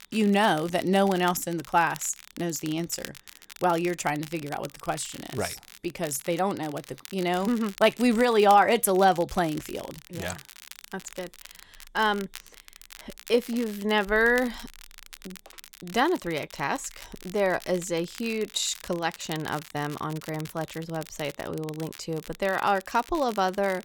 you know that no one else in the class knows the answer while you're trying to figure out what the question is. Right because they don't know what the, you know, like we really are. It's a level playing field. Yeah, yeah. that's good. Um, if you've never done a three egg task, there is a huge collection of them on Graham Fletcher's website that we will link to. But there are a couple of other,